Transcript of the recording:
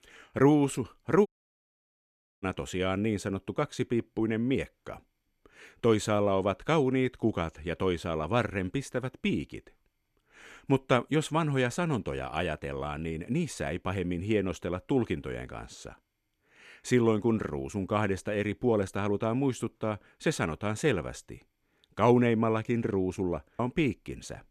Ruusu, ruusu vertauskuvana tosiaan niin sanottu kaksi kaksipiippuinen miekka. Toisaalla ovat kauniit kukat ja toisaalla varren pistävät piikit. Mutta jos vanhoja sanontoja ajatellaan, niin niissä ei pahemmin hienostella tulkintojen kanssa. Silloin kun ruusun kahdesta eri puolesta halutaan muistuttaa, se sanotaan selvästi. Kauneimmallakin ruusulla on piikkinsä.